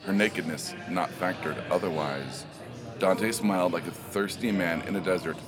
her nakedness not factored otherwise. Dante smiled like a thirsty man in a desert